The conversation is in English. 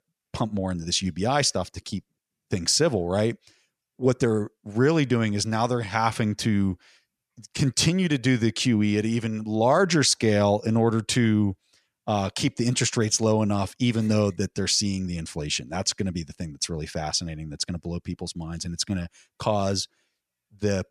pump more into this UBI stuff to keep things civil," right? What they're really doing is now they're having to. Continue to do the QE at an even larger scale in order to uh, keep the interest rates low enough, even though that they're seeing the inflation. That's going to be the thing that's really fascinating. That's going to blow people's minds, and it's going to cause the